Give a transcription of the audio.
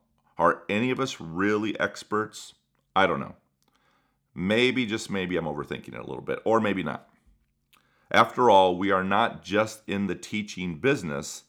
are any of us really experts? I don't know. Maybe, just maybe, I'm overthinking it a little bit, or maybe not. After all, we are not just in the teaching business,